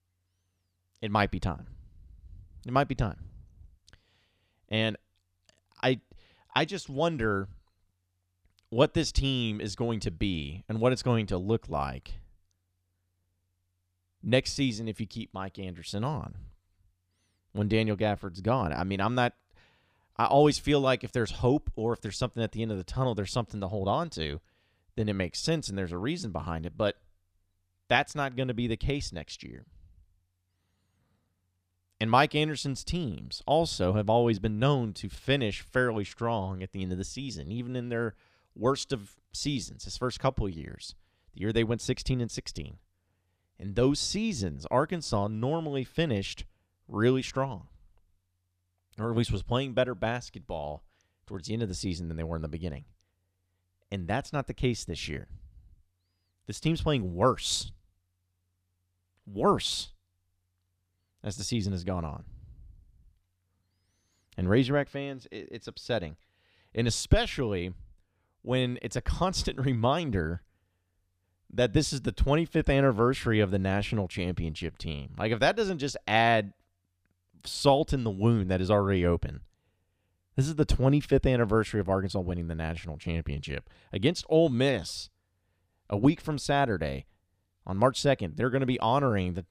it might be time. It might be time. And I, I just wonder what this team is going to be and what it's going to look like next season if you keep Mike Anderson on when Daniel Gafford's gone. I mean, I'm not I always feel like if there's hope or if there's something at the end of the tunnel, there's something to hold on to, then it makes sense and there's a reason behind it, but that's not going to be the case next year. And Mike Anderson's teams also have always been known to finish fairly strong at the end of the season, even in their worst of seasons, his first couple of years, the year they went 16 and 16. In those seasons, Arkansas normally finished Really strong, or at least was playing better basketball towards the end of the season than they were in the beginning. And that's not the case this year. This team's playing worse. Worse as the season has gone on. And Razorback fans, it's upsetting. And especially when it's a constant reminder that this is the 25th anniversary of the national championship team. Like, if that doesn't just add. Salt in the wound that is already open. This is the 25th anniversary of Arkansas winning the national championship. Against Ole Miss, a week from Saturday on March 2nd, they're going to be honoring the